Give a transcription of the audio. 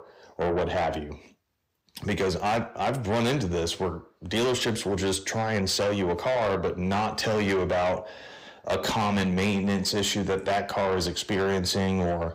or what have you because i've I've run into this where dealerships will just try and sell you a car, but not tell you about a common maintenance issue that that car is experiencing, or